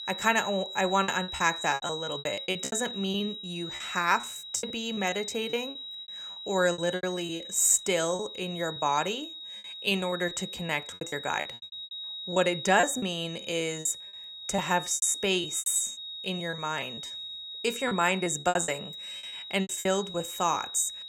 i kind of i want to unpack that a little bit it doesn't mean you have to be meditating or literally still in your body in order to connect with your guide what it does mean is to have space in your mind if your mind is buzzing and filled with thoughts